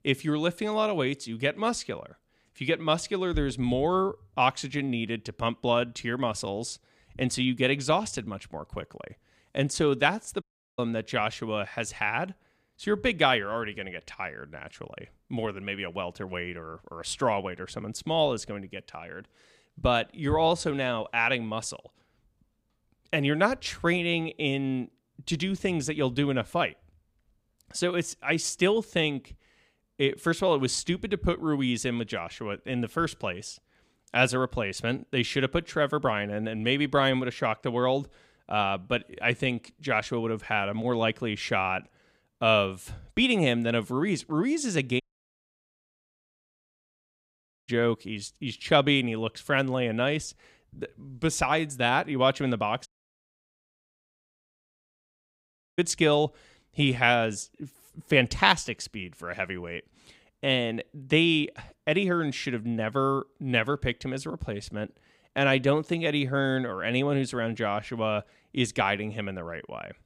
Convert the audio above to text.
if you're lifting a lot of weights you get muscular if you get muscular there's more oxygen needed to pump blood to your muscles and so you get exhausted much more quickly and so that's the problem that joshua has had so you're a big guy you're already going to get tired naturally more than maybe a welterweight or, or a strawweight or someone small is going to get tired but you're also now adding muscle and you're not training in to do things that you'll do in a fight so it's i still think it, first of all, it was stupid to put Ruiz in with Joshua in the first place as a replacement. They should have put Trevor Bryan in, and maybe Bryan would have shocked the world. Uh, but I think Joshua would have had a more likely shot of beating him than of Ruiz. Ruiz is a game joke. He's he's chubby and he looks friendly and nice. Besides that, you watch him in the boxing good skill. He has fantastic speed for a heavyweight and they eddie hearn should have never never picked him as a replacement and i don't think eddie hearn or anyone who's around joshua is guiding him in the right way